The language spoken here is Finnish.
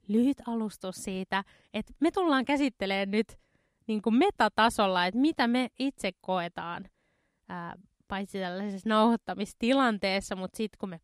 lyhyt alustus siitä, että me tullaan käsittelemään nyt niinku metatasolla, että mitä me itse koetaan ää, paitsi tällaisessa nauhoittamistilanteessa, mutta sitten kun me